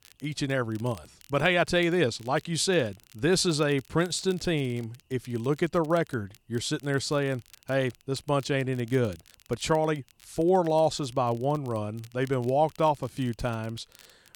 each and every month. But hey, I tell you this, like you said, this is a Princeton team. If you look at the record, you're sitting there saying, "Hey, this bunch ain't any good." But, Charlie, four losses by one run. They've been walked off a few times.